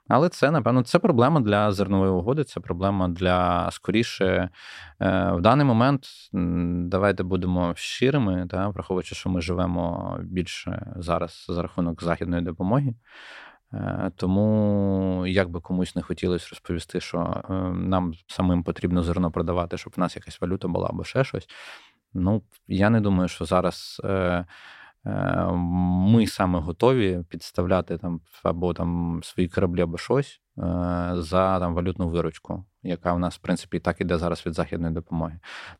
Але це, напевно, це проблема для зернової угоди, це проблема для скоріше в даний момент. Давайте будемо щирими, та враховуючи, що ми живемо більше зараз за рахунок західної допомоги. Тому як би комусь не хотілось розповісти, що нам самим потрібно зерно продавати, щоб в нас якась валюта була або ще щось. Ну, я не думаю, що зараз е, е, ми саме готові підставляти там або там свої кораблі, або щось е, за там валютну виручку, яка в нас, в принципі, і так іде зараз від західної допомоги.